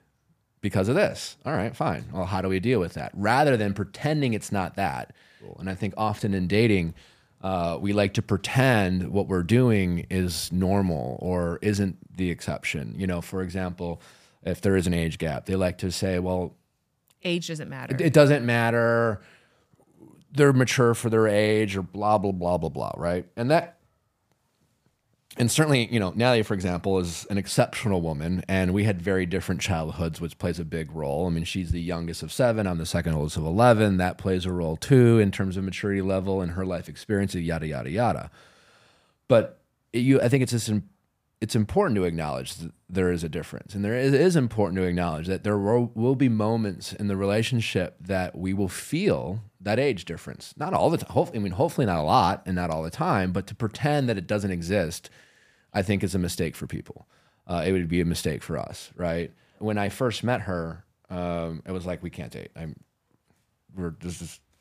because of this all right fine well how do we deal with that rather than pretending it's not that and I think often in dating uh, we like to pretend what we're doing is normal or isn't the exception. You know, for example, if there is an age gap, they like to say, well, age doesn't matter. It, it doesn't matter. They're mature for their age or blah, blah, blah, blah, blah. Right. And that and certainly you know Nalia, for example is an exceptional woman and we had very different childhoods which plays a big role i mean she's the youngest of seven i'm the second oldest of 11 that plays a role too in terms of maturity level and her life experience yada yada yada but you i think it's this imp- it's important to acknowledge that there is a difference and there is, it is important to acknowledge that there were, will be moments in the relationship that we will feel that age difference. Not all the time. I mean, hopefully not a lot and not all the time, but to pretend that it doesn't exist, I think is a mistake for people. Uh, it would be a mistake for us. Right. When I first met her, um, it was like, we can't date. I'm we're just,